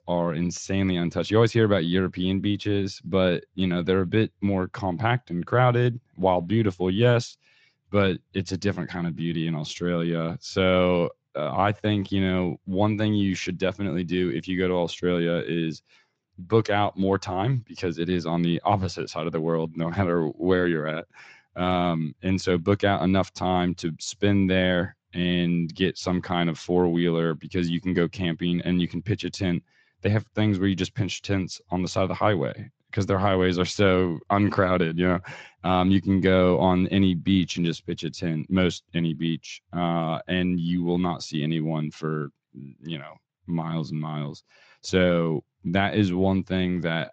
are insanely untouched. You always hear about European beaches, but you know they're a bit more compact and crowded. While beautiful, yes, but it's a different kind of beauty in Australia. So uh, I think you know one thing you should definitely do if you go to Australia is book out more time because it is on the opposite side of the world no matter where you're at um, and so book out enough time to spend there and get some kind of four-wheeler because you can go camping and you can pitch a tent they have things where you just pinch tents on the side of the highway because their highways are so uncrowded you know um, you can go on any beach and just pitch a tent most any beach uh, and you will not see anyone for you know Miles and miles, so that is one thing that